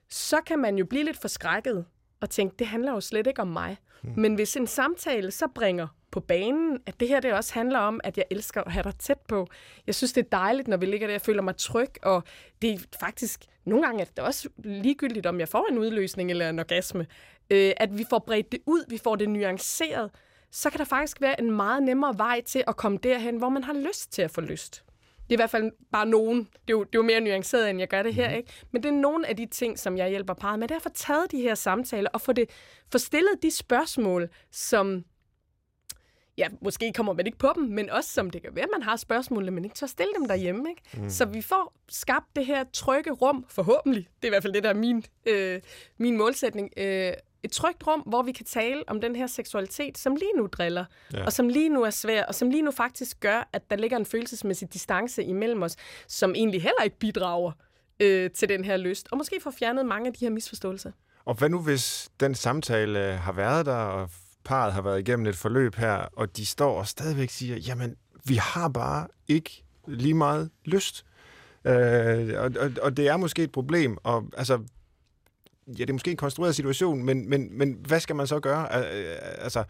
Så kan man jo blive lidt forskrækket. Og tænke, det handler jo slet ikke om mig. Men hvis en samtale så bringer på banen, at det her det også handler om, at jeg elsker at have dig tæt på. Jeg synes, det er dejligt, når vi ligger der jeg føler mig tryg. Og det er faktisk nogle gange er det også ligegyldigt, om jeg får en udløsning eller en orgasme. Øh, at vi får bredt det ud, vi får det nuanceret. Så kan der faktisk være en meget nemmere vej til at komme derhen, hvor man har lyst til at få lyst. Det er i hvert fald bare nogen. Det er, jo, det er jo, mere nuanceret, end jeg gør det her. Ikke? Men det er nogle af de ting, som jeg hjælper parret med. Det er at få taget de her samtaler og få, det, får stillet de spørgsmål, som... Ja, måske kommer man ikke på dem, men også som det kan være, man har spørgsmål, men ikke tør stille dem derhjemme. Ikke? Mm. Så vi får skabt det her trygge rum, forhåbentlig. Det er i hvert fald det, der er min, øh, min, målsætning. Øh et trygt rum, hvor vi kan tale om den her seksualitet, som lige nu driller, ja. og som lige nu er svær, og som lige nu faktisk gør, at der ligger en følelsesmæssig distance imellem os, som egentlig heller ikke bidrager øh, til den her lyst, og måske får fjernet mange af de her misforståelser. Og hvad nu, hvis den samtale har været der, og paret har været igennem et forløb her, og de står og stadigvæk siger, jamen, vi har bare ikke lige meget lyst. Øh, og, og, og det er måske et problem, og altså... Ja, det er måske en konstrueret situation, men, men, men hvad skal man så gøre? Altså